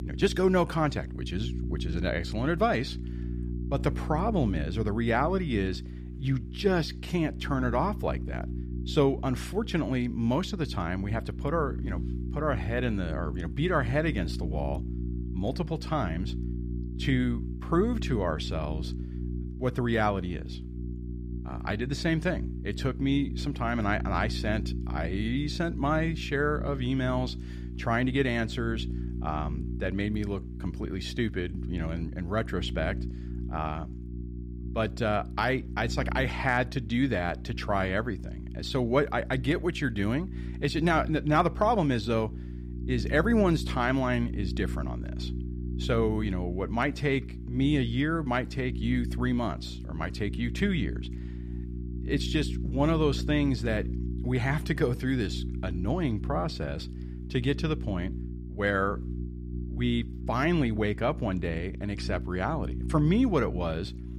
you know just go no contact which is which is an excellent advice but the problem is or the reality is you just can't turn it off like that so unfortunately most of the time we have to put our you know Put our head in the, or you know, beat our head against the wall, multiple times, to prove to ourselves what the reality is. Uh, I did the same thing. It took me some time, and I and I sent I sent my share of emails, trying to get answers. Um, that made me look completely stupid, you know. In, in retrospect. Uh, but uh, I, I it's like i had to do that to try everything so what i, I get what you're doing is now, now the problem is though is everyone's timeline is different on this so you know what might take me a year might take you three months or might take you two years it's just one of those things that we have to go through this annoying process to get to the point where we finally wake up one day and accept reality for me what it was